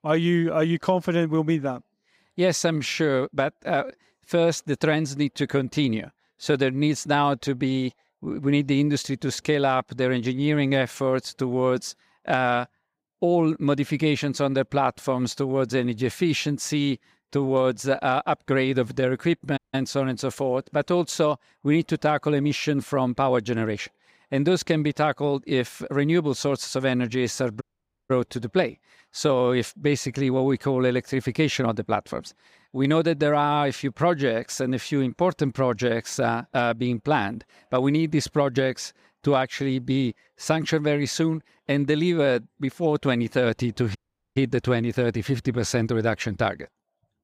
Are you are you confident we'll meet that? Yes, I'm sure. But uh, first, the trends need to continue. So there needs now to be. We need the industry to scale up their engineering efforts towards uh, all modifications on their platforms towards energy efficiency towards uh, upgrade of their equipment, so on and so forth. But also we need to tackle emission from power generation. And those can be tackled if renewable sources of energy are brought to the play. So if basically what we call electrification of the platforms. We know that there are a few projects and a few important projects uh, uh, being planned, but we need these projects to actually be sanctioned very soon and delivered before 2030 to hit the 2030 50% reduction target.